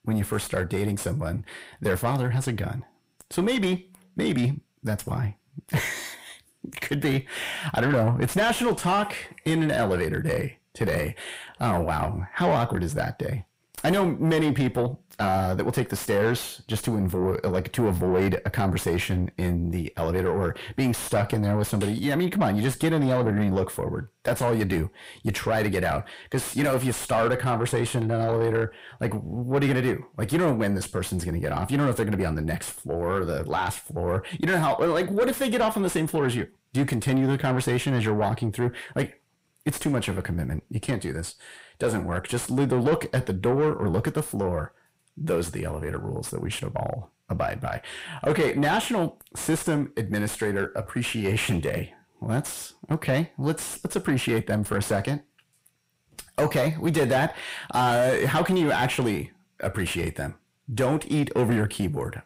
when you first start dating someone their father has a gun so maybe maybe that's why could be i don't know it's national talk in an elevator day today oh wow how awkward is that day i know many people uh, that will take the stairs just to avoid invo- like to avoid a conversation in the elevator or being stuck in there with somebody yeah, i mean come on you just get in the elevator and you look forward that's all you do you try to get out because you know if you start a conversation in an elevator like what are you gonna do like you don't know when this person's gonna get off you don't know if they're gonna be on the next floor or the last floor you don't know how like what if they get off on the same floor as you do you continue the conversation as you're walking through like it's too much of a commitment. You can't do this; It doesn't work. Just either look at the door or look at the floor. Those are the elevator rules that we should all abide by. Okay, National System Administrator Appreciation Day. Well, that's okay. Let's let's appreciate them for a second. Okay, we did that. Uh, how can you actually appreciate them? Don't eat over your keyboard.